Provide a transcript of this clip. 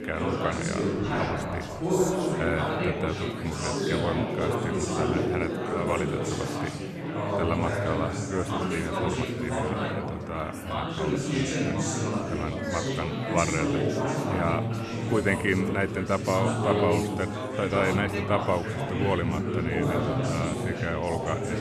mukana ja avusti ää, tätä tutkimusretkeä voimakkaasti, mutta hänet valitettavasti tällä matkalla ryöstettiin ja surmattiin ja, ja tota, hänet haudattiin sitten tämän matkan varrelle ja kuitenkin tapa, tapausten, tai näistä tapauksista huolimatta niin, niin tuota, sekä Olga